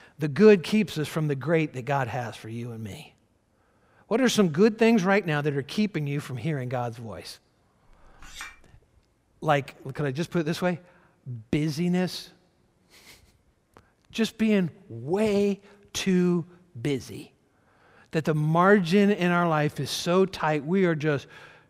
the good keeps us from the great that God has for you and me. What are some good things right now that are keeping you from hearing God's voice? Like, could I just put it this way? Busyness. Just being way too busy. That the margin in our life is so tight, we are just,